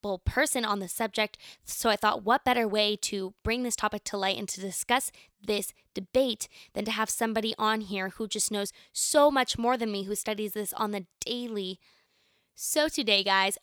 person on the subject. So I thought, what better way to bring this topic to light and to discuss this debate than to have somebody on here who just knows so much more than me, who studies this on the daily. So today, guys,